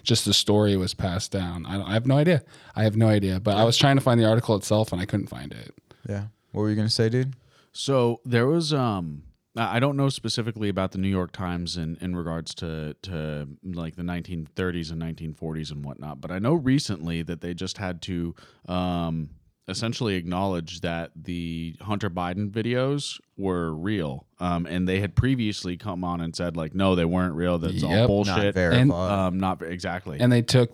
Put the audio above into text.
just the story was passed down. I, don't, I have no idea. I have no idea. But yeah. I was trying to find the article itself and I couldn't find it. Yeah. What were you gonna say, dude? So there was. Um, I don't know specifically about the New York Times in, in regards to to like the nineteen thirties and nineteen forties and whatnot. But I know recently that they just had to. Um, Essentially, acknowledged that the Hunter Biden videos were real, um, and they had previously come on and said, "Like, no, they weren't real. That's yep, all bullshit." Not and, um not exactly. And they took